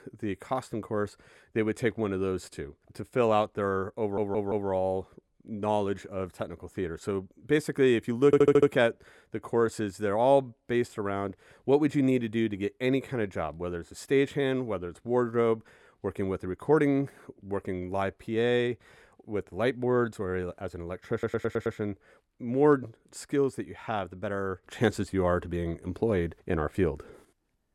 the costume course, they would take one of those two to fill out their overall knowledge of technical theater. So, basically, if you look at the courses, they're all based around what would you need to do to get any kind of job, whether it's a stagehand, whether it's wardrobe, working with the recording, working live PA with light boards, or as an electrician more skills that you have the better chances you are to being employed in our field.